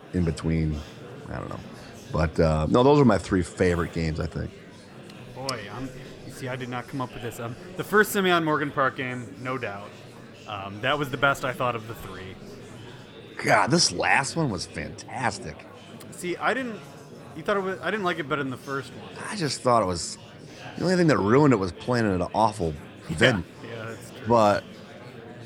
in between, I don't know, but uh, no, those are my three favorite games. I think. Boy, i You see, I did not come up with this. Um, the first Simeon Morgan Park game, no doubt, um, that was the best I thought of the three. God, this last one was fantastic. See, I didn't. You thought it was, I didn't like it better than the first one. I just thought it was the only thing that ruined it was playing at an awful event. Yeah, yeah, that's true. But